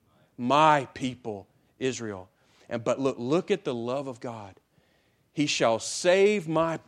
My people, Israel. And but look, look at the love of God. He shall save my